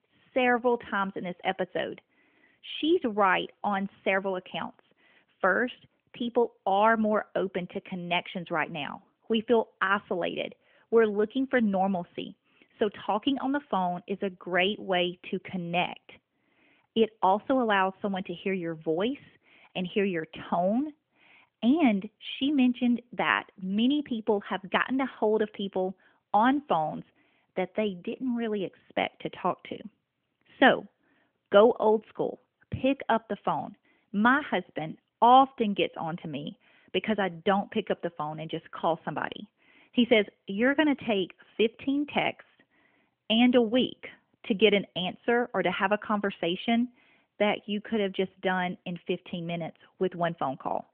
several times in this episode. She's right on several accounts. First, people are more open to connections right now. We feel isolated. We're looking for normalcy. So, talking on the phone is a great way to connect. It also allows someone to hear your voice and hear your tone. And she mentioned that many people have gotten a hold of people on phones that they didn't really expect to talk to. So, go old school. Pick up the phone. My husband often gets on to me because I don't pick up the phone and just call somebody. He says, You're going to take 15 texts and a week to get an answer or to have a conversation that you could have just done in 15 minutes with one phone call.